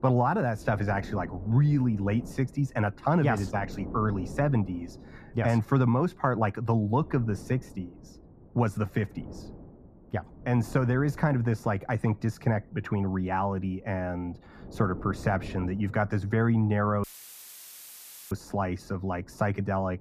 But a lot of that stuff is actually like really late 60s and a ton of yes. it is actually early 70s. Yes. And for the most part, like the look of the 60s was the 50s. Yeah. And so there is kind of this, like, I think, disconnect between reality and sort of perception that you've got this very narrow slice of like